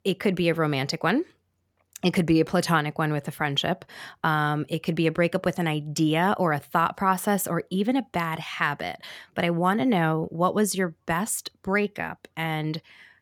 it could be a romantic one it could be a platonic one with a friendship um, it could be a breakup with an idea or a thought process or even a bad habit but i want to know what was your best breakup and